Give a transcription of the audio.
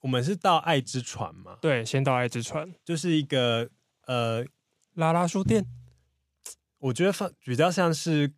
我们是到爱之船嘛？对，先到爱之船，就是一个呃，拉拉书店。我觉得放比较像是